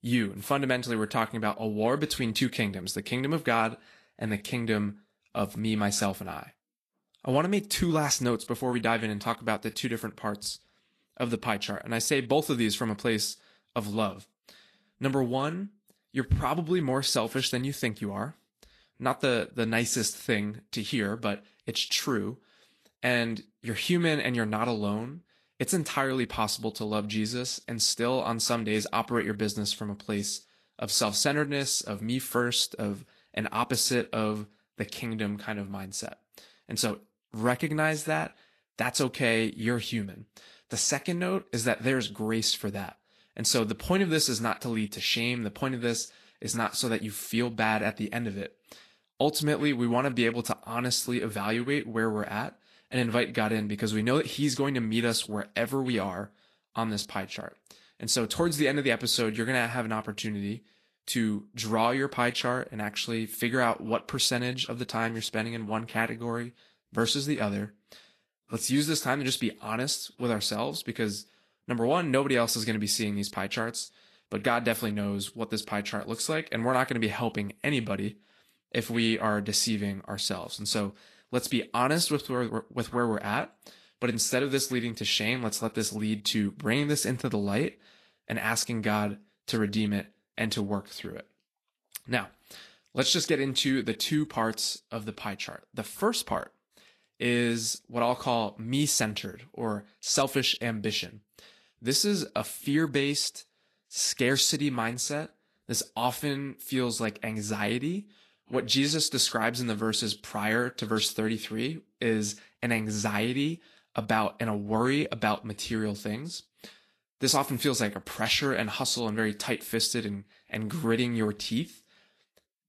you and fundamentally we're talking about a war between two kingdoms the kingdom of god and the kingdom of me myself and i I want to make two last notes before we dive in and talk about the two different parts of the pie chart and i say both of these from a place of love number 1 you're probably more selfish than you think you are not the the nicest thing to hear but it's true and you're human and you're not alone it's entirely possible to love Jesus and still on some days operate your business from a place of self centeredness, of me first, of an opposite of the kingdom kind of mindset. And so recognize that. That's okay. You're human. The second note is that there's grace for that. And so the point of this is not to lead to shame, the point of this is not so that you feel bad at the end of it. Ultimately, we want to be able to honestly evaluate where we're at and invite God in because we know that He's going to meet us wherever we are on this pie chart. And so, towards the end of the episode, you're going to have an opportunity to draw your pie chart and actually figure out what percentage of the time you're spending in one category versus the other. Let's use this time to just be honest with ourselves because, number one, nobody else is going to be seeing these pie charts, but God definitely knows what this pie chart looks like. And we're not going to be helping anybody if we are deceiving ourselves. And so, let's be honest with where we're, with where we're at, but instead of this leading to shame, let's let this lead to bringing this into the light and asking God to redeem it and to work through it. Now, let's just get into the two parts of the pie chart. The first part is what I'll call me-centered or selfish ambition. This is a fear-based scarcity mindset. This often feels like anxiety what Jesus describes in the verses prior to verse 33 is an anxiety about and a worry about material things. This often feels like a pressure and hustle and very tight fisted and, and gritting your teeth.